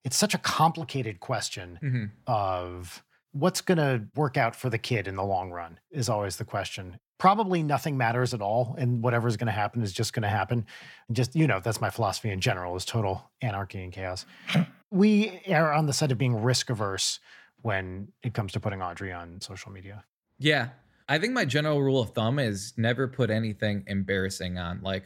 It's such a complicated question mm-hmm. of what's going to work out for the kid in the long run is always the question. Probably nothing matters at all, and whatever's going to happen is just going to happen. And just you know, that's my philosophy in general is total anarchy and chaos) We are on the side of being risk-averse when it comes to putting Audrey on social media. Yeah, I think my general rule of thumb is never put anything embarrassing on